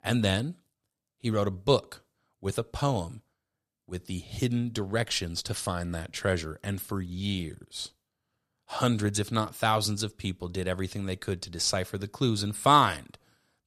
And then he wrote a book with a poem with the hidden directions to find that treasure. And for years, hundreds, if not thousands, of people did everything they could to decipher the clues and find